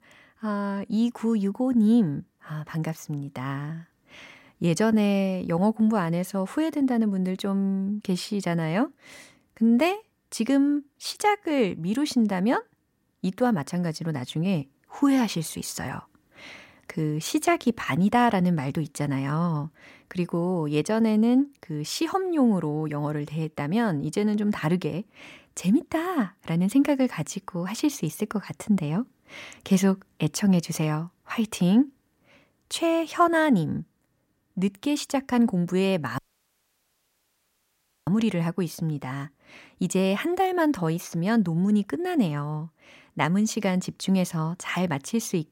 아, 2965님. 아, 반갑습니다. 예전에 영어 공부 안 해서 후회된다는 분들 좀 계시잖아요. 근데 지금 시작을 미루신다면 이 또한 마찬가지로 나중에 후회하실 수 있어요. 그 시작이 반이다라는 말도 있잖아요. 그리고 예전에는 그 시험용으로 영어를 대했다면 이제는 좀 다르게 재밌다! 라는 생각을 가지고 하실 수 있을 것 같은데요. 계속 애청해 주세요. 화이팅! 최현아님, 늦게 시작한 공부의 마무리를 하고 있습니다. 이제 한 달만 더 있으면 논문이 끝나네요. 남은 시간 집중해서 잘 마칠 수